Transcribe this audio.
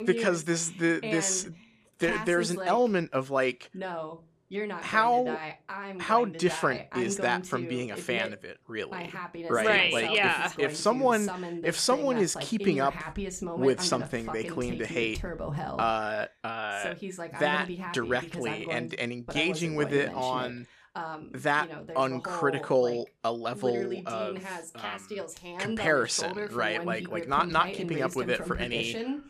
because this the this there, there's an element of like how how different is that from being a fan of it really? Right? right like yeah. if, if someone if someone is keeping up with something they claim to hate uh uh that directly and and engaging with it on that uncritical a level of um, comparison, right? Like like not not keeping up with it for any